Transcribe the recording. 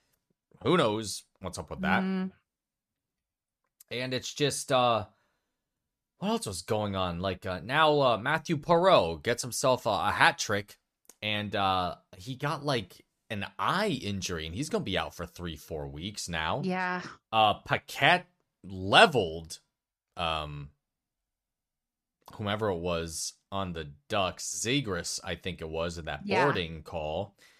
who knows what's up with that mm-hmm. and it's just uh what else was going on like uh now uh, matthew perrault gets himself uh, a hat trick and uh he got like an eye injury and he's gonna be out for three four weeks now yeah uh paquette leveled um whomever it was on the Ducks Zagreus I think it was at that yeah. boarding call